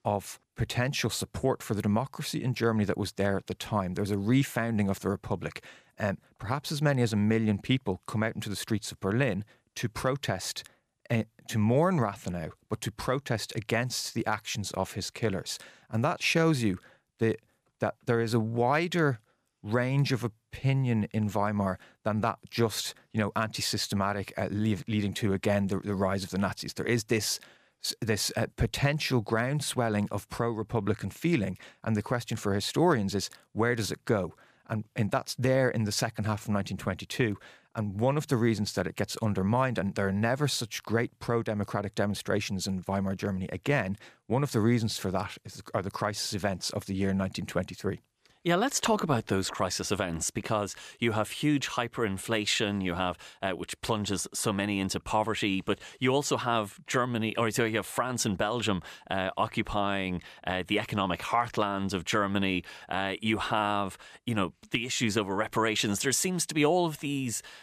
of potential support for the democracy in Germany that was there at the time. There was a refounding of the Republic, and um, perhaps as many as a million people come out into the streets of Berlin to protest uh, to mourn Rathenau, but to protest against the actions of his killers, and that shows you that, that there is a wider. Range of opinion in Weimar than that just you know anti-systematic uh, le- leading to again the, the rise of the Nazis. There is this this uh, potential groundswelling of pro-republican feeling, and the question for historians is where does it go? And, and that's there in the second half of 1922. And one of the reasons that it gets undermined, and there are never such great pro-democratic demonstrations in Weimar Germany again. One of the reasons for that is, are the crisis events of the year 1923 yeah, let's talk about those crisis events because you have huge hyperinflation, you have uh, which plunges so many into poverty. but you also have Germany, or so you have France and Belgium uh, occupying uh, the economic heartland of Germany. Uh, you have, you know the issues over reparations. There seems to be all of these